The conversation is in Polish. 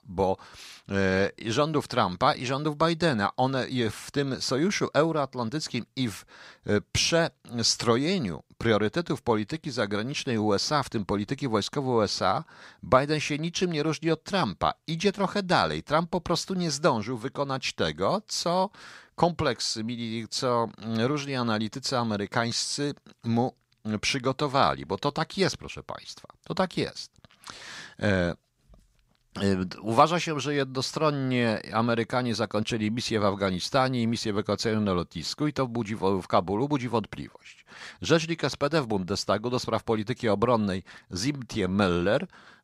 bo rządów Trumpa i rządów Bidena one w tym sojuszu euroatlantyckim i w przestrojeniu. Priorytetów polityki zagranicznej USA, w tym polityki wojskowej USA, Biden się niczym nie różni od Trumpa. Idzie trochę dalej. Trump po prostu nie zdążył wykonać tego, co kompleksy, co różni analitycy amerykańscy mu przygotowali. Bo to tak jest, proszę Państwa. To tak jest. Uważa się, że jednostronnie Amerykanie zakończyli misję w Afganistanie I misję w na lotnisku I to budzi w, w Kabulu budzi wątpliwość Rzecznik SPD w Bundestagu Do spraw polityki obronnej Zimtje Meller